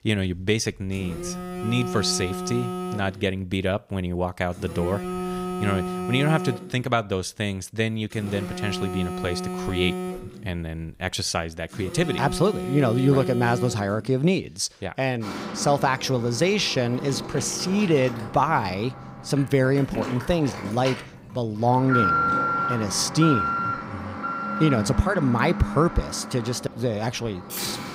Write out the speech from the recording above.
you know your basic needs need for safety not getting beat up when you walk out the door you know when you don't have to think about those things then you can then potentially be in a place to create and then exercise that creativity absolutely you know you right. look at maslow's hierarchy of needs yeah. and self-actualization is preceded by some very important things like belonging and esteem mm-hmm. you know it's mm-hmm. a part of my purpose to just to actually